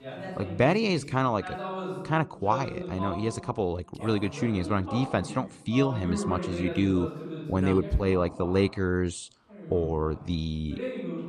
like Battier is kind of like a kind of quiet. I know he has a couple of like yeah. really good shooting games, but on defense yeah. you don't feel him as much as you do. When nope. they would play like the Lakers or the